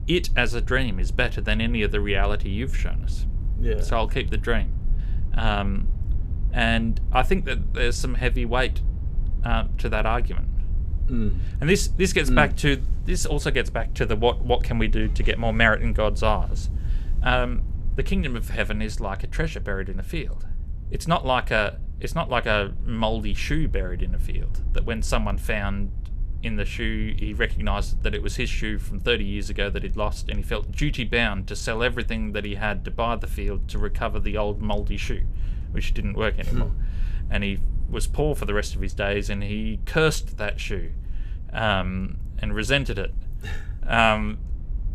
it as a dream is better than any of the reality you've shown us. yeah So I'll keep the dream. Um, and I think that there's some heavy weight uh, to that argument. Mm. And this, this gets mm. back to. Th- this also gets back to the what? What can we do to get more merit in God's eyes? Um, the kingdom of heaven is like a treasure buried in a field. It's not like a it's not like a mouldy shoe buried in a field. That when someone found in the shoe, he recognised that it was his shoe from 30 years ago that he'd lost, and he felt duty bound to sell everything that he had to buy the field to recover the old mouldy shoe, which didn't work anymore, hmm. and he was poor for the rest of his days, and he cursed that shoe um and resented it um